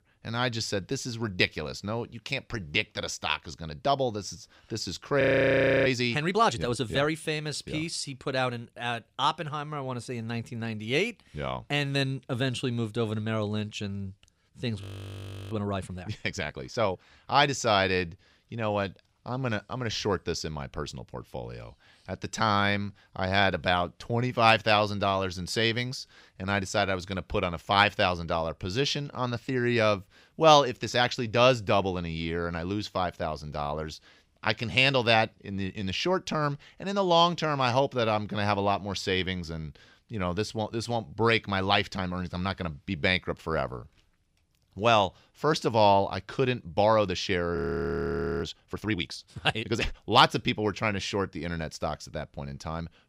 And I just said, This is ridiculous. No, you can't predict that a stock is gonna double. This is this is crazy. Henry Blodgett, yeah, that was a yeah, very famous piece yeah. he put out in at Oppenheimer, I want to say in nineteen ninety-eight. Yeah. And then eventually moved over to Merrill Lynch and things went awry from there. exactly. So I decided, you know what, I'm gonna I'm gonna short this in my personal portfolio at the time I had about $25,000 in savings and I decided I was going to put on a $5,000 position on the theory of well if this actually does double in a year and I lose $5,000 I can handle that in the in the short term and in the long term I hope that I'm going to have a lot more savings and you know this won't this won't break my lifetime earnings I'm not going to be bankrupt forever well first of all I couldn't borrow the shares for 3 weeks. Right? Because lots of people were trying to short the internet stocks at that point in time,